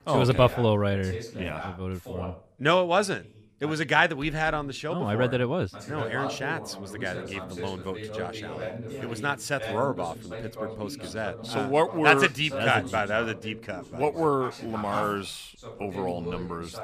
oh okay. it was a Buffalo writer. Yeah. yeah, they voted for him. No, it wasn't. It was a guy that we've had on the show. No, oh, I read that it was. No, Aaron Schatz was the guy that gave the lone vote to Josh Allen. It was not Seth Roruboff from the Pittsburgh Post Gazette. So uh, were... That's a deep that cut. Was a deep by that was a deep cut. By what the were Lamar's overall numbers